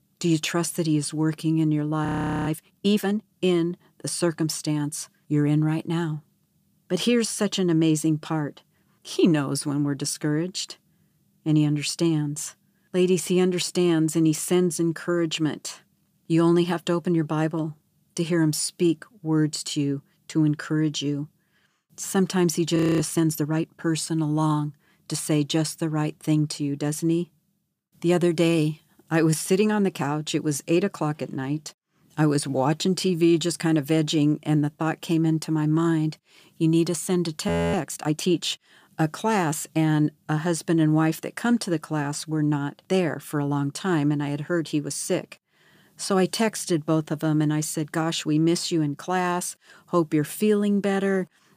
Do you trust that he is working in your life, even in the circumstance you're in right now? But here's such an amazing part he knows when we're discouraged, and he understands. Ladies, he understands and he sends encouragement. You only have to open your Bible to hear him speak words to you to encourage you. Sometimes he just sends the right person along to say just the right thing to you, doesn't he? The other day, I was sitting on the couch. It was eight o'clock at night. I was watching TV, just kind of vegging, and the thought came into my mind you need to send a text. I teach a class, and a husband and wife that come to the class were not there for a long time, and I had heard he was sick. So I texted both of them and I said, Gosh, we miss you in class. Hope you're feeling better.